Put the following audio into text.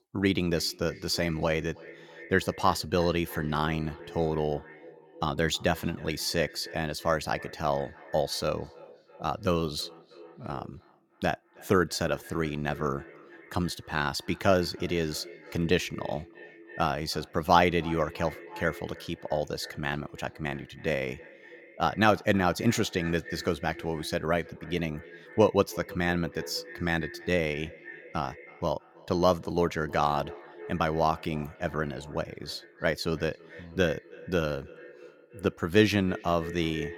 reading this the the same way that there's the possibility for nine total. Uh, there's definitely six. and as far as I could tell, also uh, those um, that third set of three never comes to pass because it is conditional. Uh, he says, provided you are ke- careful to keep all this commandment, which I command you today. Uh, now it's, and now it's interesting that this goes back to what we said right at the beginning. What what's the commandment that's commanded today? Uh, Well, to love the Lord your God and by walking ever in His ways, right? So that mm. the the the provision of the